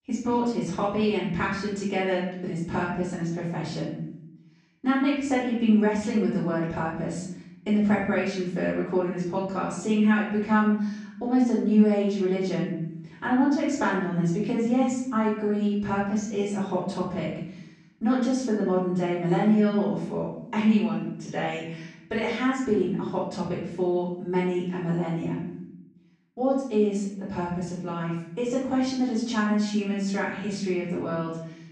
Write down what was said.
He's brought his hobby and passion together with his purpose and his profession. Now, Nick said he'd been wrestling with the word purpose in the preparation for recording this podcast, seeing how it had become almost a new age religion. And I want to expand on this because, yes, I agree, purpose is a hot topic, not just for the modern day millennial or for anyone today but it has been a hot topic for many a millennia what is the purpose of life it's a question that has challenged humans throughout history of the world